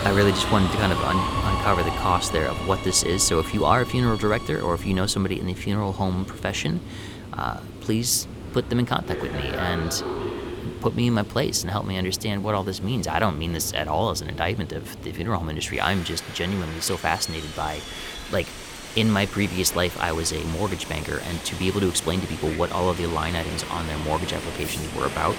I really just wanted to kind of un- uncover the cost there of what this is. So if you are a funeral director or if you know somebody in the funeral home profession, uh, please put them in contact with me and put me in my place and help me understand what all this means. I don't mean this at all as an indictment of the funeral home industry. I'm just genuinely so fascinated by, like, in my previous life I was a mortgage banker and to be able to explain to people what all of the line items on their mortgage applications were